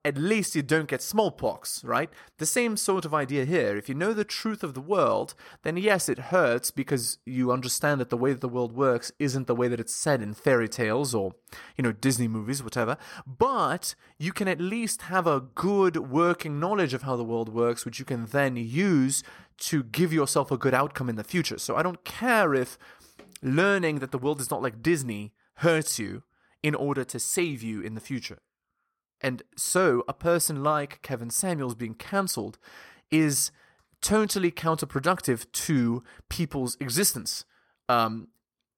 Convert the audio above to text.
at least you don't get smallpox, right? The same sort of idea here. If you know the truth of the world, then yes, it hurts because you understand that the way that the world works isn't the way that it's said in fairy tales or, you know, Disney movies, whatever. But you can at least have a good working knowledge of how the world works, which you can then use to give yourself a good outcome in the future. So I don't care if learning that the world is not like disney hurts you in order to save you in the future and so a person like kevin samuels being cancelled is totally counterproductive to people's existence. Um,